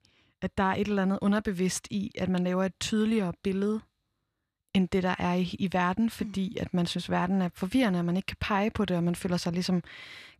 at der er et eller andet underbevidst i, at man laver et tydeligere billede end det, der er i, i verden. Fordi mm. at man synes, at verden er forvirrende, og man ikke kan pege på det, og man føler sig ligesom